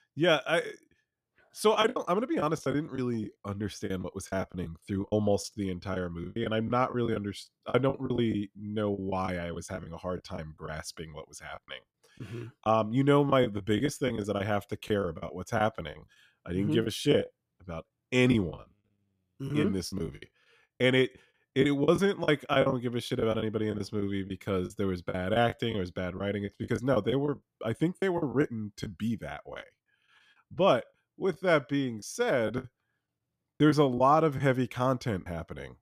yeah i so, I don't, I'm going to be honest. I didn't really understand what was happening through almost the entire movie. And I'm not really under, I don't really know why I was having a hard time grasping what was happening. Mm-hmm. Um, you know, my, the biggest thing is that I have to care about what's happening. I didn't mm-hmm. give a shit about anyone mm-hmm. in this movie. And it, it, it wasn't like I don't give a shit about anybody in this movie because there was bad acting or bad writing. It's because, no, they were, I think they were written to be that way. But, with that being said, there's a lot of heavy content happening